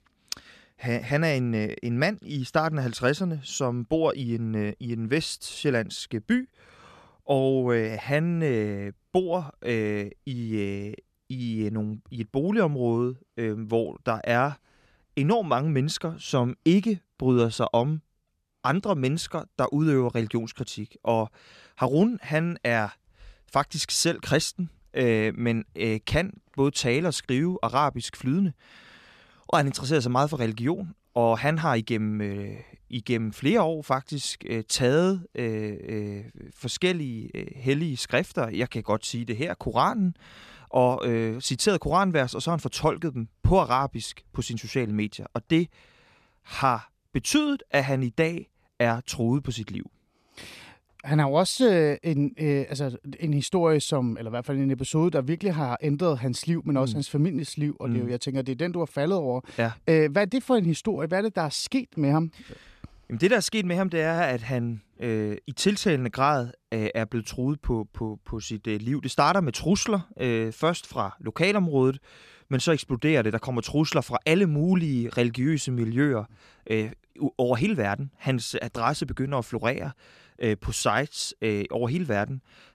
han er en, en mand i starten af 50'erne, som bor i en, i en vest by. Og øh, han øh, bor øh, i, øh, i, øh, nogle, i et boligområde, øh, hvor der er enormt mange mennesker, som ikke bryder sig om andre mennesker, der udøver religionskritik. Og Harun, han er faktisk selv kristen, øh, men øh, kan både tale og skrive arabisk flydende. Og han interesserede sig meget for religion, og han har igennem, øh, igennem flere år faktisk øh, taget øh, forskellige øh, hellige skrifter, jeg kan godt sige det her: Koranen, og øh, citeret Koranvers, og så har han fortolket dem på arabisk på sine sociale medier. Og det har betydet, at han i dag er troet på sit liv han har jo også øh, en øh, altså en historie som eller i hvert fald en episode der virkelig har ændret hans liv, men også mm. hans families liv, og det mm. jo, jeg tænker det er den du har faldet over. Ja. Øh, hvad er det for en historie? Hvad er det der er sket med ham? Ja. Jamen, det der er sket med ham det er at han øh, i tiltalende grad øh, er blevet truet på på, på sit øh, liv. Det starter med trusler øh, først fra lokalområdet, men så eksploderer det. Der kommer trusler fra alle mulige religiøse miljøer øh, over hele verden. Hans adresse begynder at florere på sites øh, over hele verden.